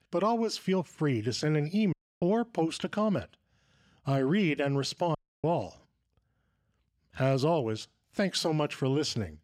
but always feel free to send an email or post a comment. I read and respond all. As always, thanks so much for listening.